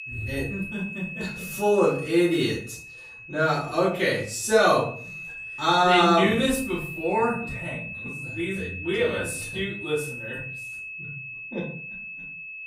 full of idiots? No, okay, so um, they knew this before. Dang, these, we did. have astute listeners.